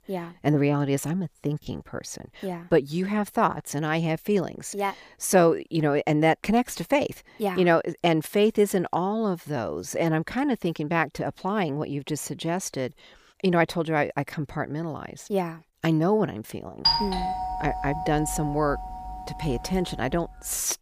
yeah and the reality is i'm a thinking person yeah but you have thoughts and i have feelings yeah so you know and that connects to faith yeah you know and faith is in all of those and i'm kind of thinking back to applying what you've just suggested you know i told you i, I compartmentalize yeah i know what i'm feeling hmm. I, I've done some work to pay attention. I don't